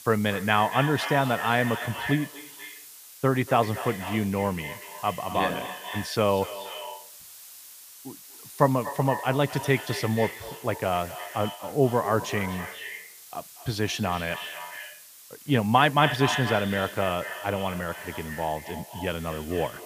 for a minute. Now understand that I am a complete thirty thousand foot view normie about yeah. it. And so From a, from a, I'd like to take to some more like a, a, an overarching uh, position on it. You know, my, my position is that America, I don't want America to get involved in yet another war.